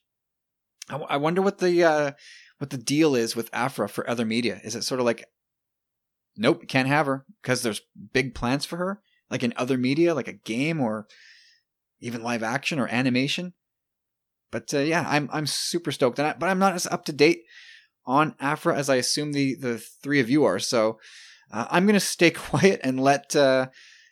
I, I wonder what the uh what the deal is with Afra for other media. Is it sort of like, nope, can't have her because there's big plans for her, like in other media, like a game or even live action or animation. But uh, yeah, I'm I'm super stoked, and I, but I'm not as up to date on Afra as I assume the the three of you are. So uh, I'm gonna stay quiet and let. Uh,